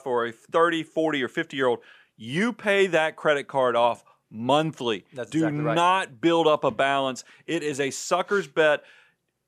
for a 30, 40, or 50 year old. You pay that credit card off monthly. That's Do exactly right. not build up a balance. It is a sucker's bet.